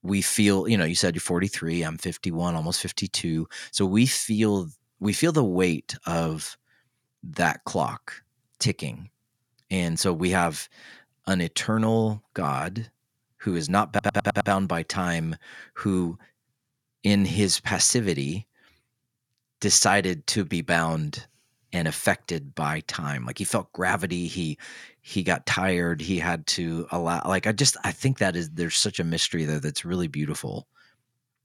we feel you know you said you're 43 I'm 51 almost 52 so we feel we feel the weight of that clock ticking and so we have an eternal god who is not bound by time who in his passivity decided to be bound and affected by time, like he felt gravity. He he got tired. He had to allow. Like I just, I think that is. There's such a mystery there that's really beautiful.